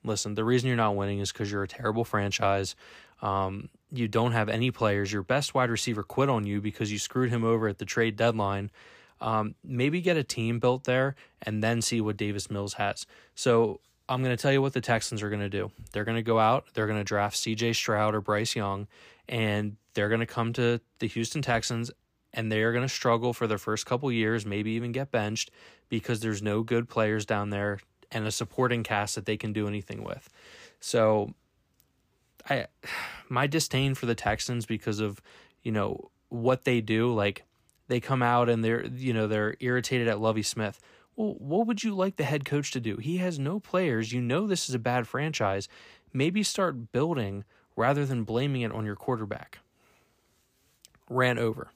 Listen, the reason you're not winning is because you're a terrible franchise. Um, you don't have any players. Your best wide receiver quit on you because you screwed him over at the trade deadline. Um, maybe get a team built there and then see what Davis Mills has. So I'm going to tell you what the Texans are going to do. They're going to go out, they're going to draft CJ Stroud or Bryce Young, and they're going to come to the Houston Texans. And they are going to struggle for their first couple of years, maybe even get benched because there's no good players down there and a supporting cast that they can do anything with. So I my disdain for the Texans because of you know what they do, like they come out and they're you know, they're irritated at Lovey Smith. Well, what would you like the head coach to do? He has no players. You know this is a bad franchise. Maybe start building rather than blaming it on your quarterback. Ran over.